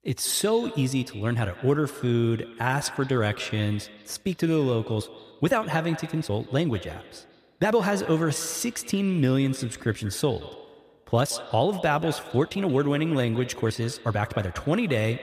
It's so easy to learn how to order food, ask for directions, speak to the locals without having to consult language apps. Babel has over 16 million subscriptions sold. Plus, all of Babel's 14 award-winning language courses are backed by their 20-day